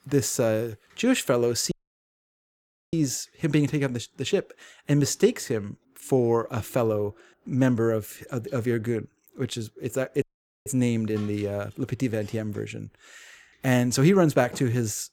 this uh, Jewish fellow sees him being taken on the, sh- the ship and mistakes him for a fellow member of of, of Irgun, which is it's it's named in the uh, Le Petit Ventim version, and so he runs back to his